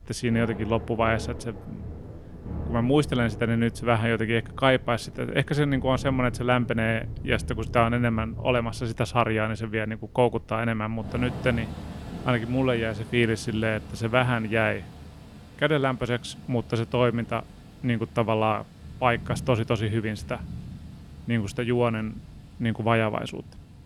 siinä jotenkin loppuvaiheessa, että se, kun mä muistelen sitä, niin nyt se vähän jotenkin ehkä kaipaisi sitä. Ehkä se niin on semmoinen, että se lämpenee, ja sitten kun sitä on enemmän olemassa sitä sarjaa, niin se vielä niin kuin koukuttaa enemmän, mutta nyt niin, Ainakin mulle jäi se fiilis silleen, että se vähän jäi kädenlämpöiseksi, mutta se toiminta niin kuin tavallaan paikkasi tosi tosi hyvin sitä, niin kuin sitä juonen niin kuin vajavaisuutta.